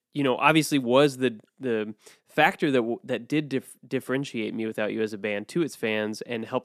you know obviously was the the factor that that did dif- differentiate me without you as a band to its fans and